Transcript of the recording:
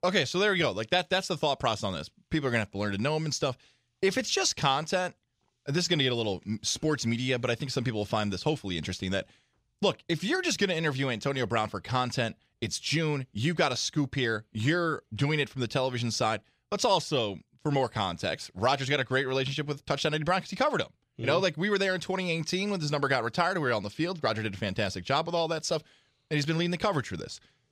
Okay, so there we go. Like, that that's the thought process on this. People are going to have to learn to know him and stuff. If it's just content, this is going to get a little sports media, but I think some people will find this hopefully interesting that, look, if you're just going to interview Antonio Brown for content, it's June. You've got a scoop here. You're doing it from the television side. Let's also, for more context, Roger's got a great relationship with Touchdown Eddie Brown because he covered him. Mm-hmm. You know, like we were there in 2018 when this number got retired. We were on the field. Roger did a fantastic job with all that stuff, and he's been leading the coverage for this.